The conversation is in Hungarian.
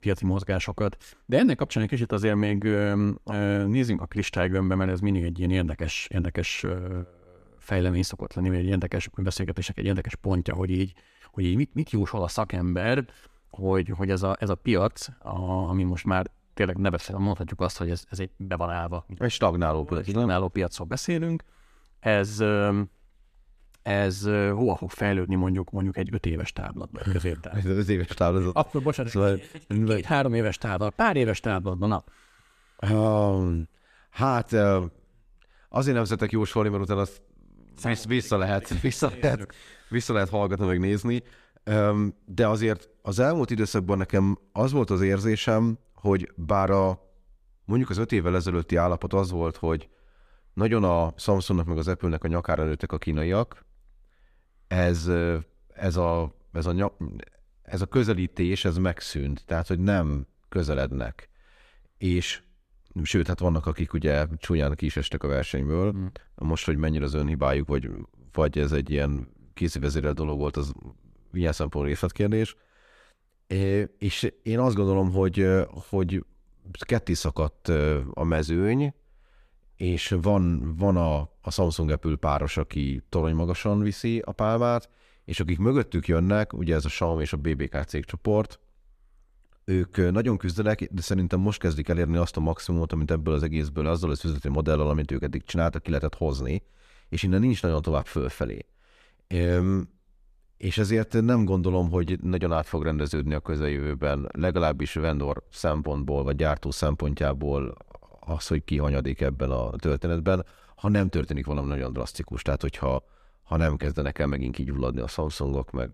piaci mozgásokat. De ennek kapcsán egy kicsit azért még e, nézzünk a kristálygömbbe, mert ez mindig egy ilyen érdekes. érdekes e, fejlemény szokott lenni, mert egy érdekes beszélgetések egy érdekes pontja, hogy így, hogy így mit, mit jósol a szakember, hogy, hogy ez, a, ez a piac, a, ami most már tényleg nevet, mondhatjuk azt, hogy ez, ez egy be Egy stagnáló piac. Egy stagnáló piacról beszélünk. Ez, ez, ez hova fog fejlődni mondjuk, mondjuk egy öt éves táblatban? Ez öt éves Akkor bocsánat, egy három éves táblatban, pár éves tábladban. Um, hát azért nevezetek jósolni, mert utána azt vissza lehet, vissza, lehet, vissza, lehet, vissza lehet hallgatni, meg nézni. De azért az elmúlt időszakban nekem az volt az érzésem, hogy bár a mondjuk az öt évvel ezelőtti állapot az volt, hogy nagyon a Samsungnak meg az apple a nyakára nőttek a kínaiak, ez, ez, a, ez, a, nyak, ez a közelítés, ez megszűnt, tehát hogy nem közelednek. És sőt, hát vannak, akik ugye csúnyán kisestek a versenyből. Mm. Most, hogy mennyire az ön hibájuk, vagy, vagy ez egy ilyen kézivezérel dolog volt, az ilyen szempontból részletkérdés. és én azt gondolom, hogy, hogy ketté szakadt a mezőny, és van, van a, a, Samsung Apple páros, aki torony magasan viszi a pálmát, és akik mögöttük jönnek, ugye ez a Xiaomi és a BBK cégcsoport, ők nagyon küzdelek, de szerintem most kezdik elérni azt a maximumot, amit ebből az egészből, azzal az üzleti modellal, amit ők eddig csináltak, ki lehetett hozni, és innen nincs nagyon tovább fölfelé. és ezért nem gondolom, hogy nagyon át fog rendeződni a közeljövőben, legalábbis vendor szempontból, vagy gyártó szempontjából az, hogy kihanyadik ebben a történetben, ha nem történik valami nagyon drasztikus. Tehát, hogyha ha nem kezdenek el megint kigyulladni a Samsungok, meg